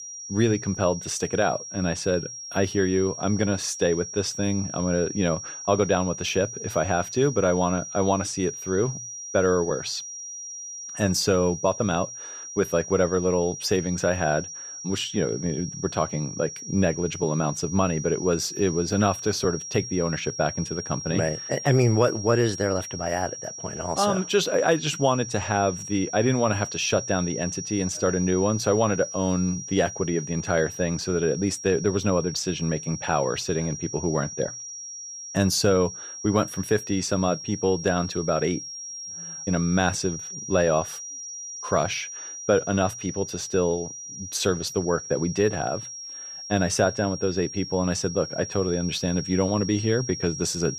really compelled to stick it out. And I said, I hear you. I'm going to stay with this thing. I'm going to, you know, I'll go down with the ship if I have to. But I want to, I want to see it through, better or worse. And so bought them out. With like whatever little savings I had, which you know, I mean, we're talking like negligible amounts of money, but it was it was enough to sort of take the ownership back into the company. Right. I mean, what what is there left to buy at at that point? Also, um, just I, I just wanted to have the I didn't want to have to shut down the entity and start okay. a new one, so I wanted to own the equity of the entire thing, so that at least there there was no other decision making power sitting in people who weren't there. And so we went from fifty some odd people down to about eight in a massive layoff crush. But enough people to still service the work that we did have. And I sat down with those eight people and I said, Look, I totally understand if you don't want to be here because this is a